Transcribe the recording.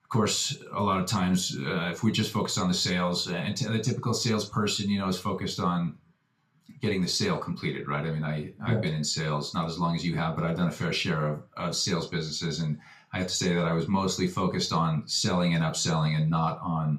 Of course, a lot of times uh, if we just focus on the sales and t- the typical salesperson you know is focused on Getting the sale completed right i mean i yeah. I've been in sales not as long as you have, but I've done a fair share of of sales businesses, and I have to say that I was mostly focused on selling and upselling and not on